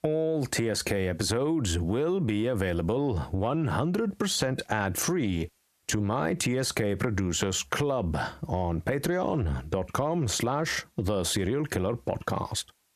all tsk episodes will be available 100% ad-free to my tsk producers club on patreon.com slash the serial killer podcast.